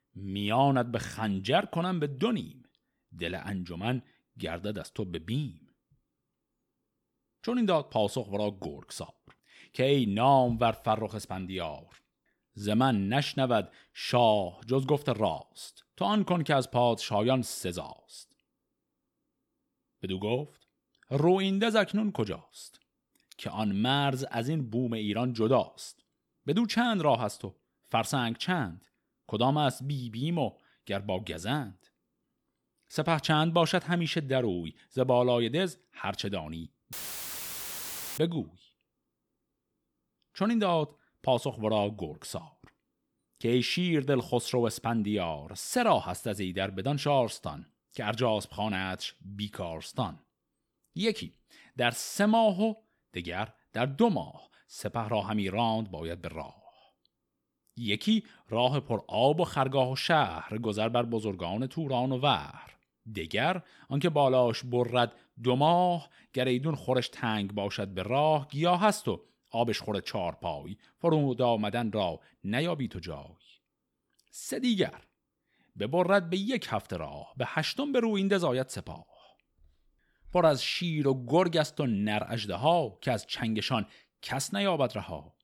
میاند به خنجر کنم به دونیم دل انجمن گردد از تو به بیم چون این داد پاسخ برا گرگ که ای نام ور فرخ اسپندیار زمن نشنود شاه جز گفت راست تا آن کن که از پاد شایان سزاست بدو گفت رو این اکنون کجاست که آن مرز از این بوم ایران جداست بدو چند راه است تو فرسنگ چند کدام از بیبیم و گر با گزند سپه چند باشد همیشه دروی ز دز هر دانی بگوی چون این داد پاسخ ورا گرگ که ای شیر دل خسرو اسپندیار سرا هست از ای در بدان شارستان که خانه اتش بیکارستان یکی در سه ماه و دگر در دو ماه سپه را همی راند باید به راه یکی راه پر آب و خرگاه و شهر گذر بر بزرگان توران و ور دیگر آنکه بالاش برد دو ماه گریدون خورش تنگ باشد به راه گیاه هست و آبش خورد چار پای فرود آمدن را نیابی تو جای سه دیگر به برد به یک هفته راه به هشتم به روی این دزایت پر از شیر و گرگست و نر ها که از چنگشان کس نیابد رها ره